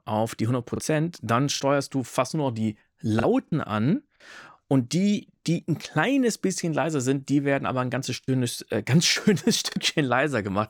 auf die 100 dann steuerst du fast nur die Lauten an und die, die ein kleines bisschen leiser sind, die werden aber ein ganz schönes, ganz schönes Stückchen leiser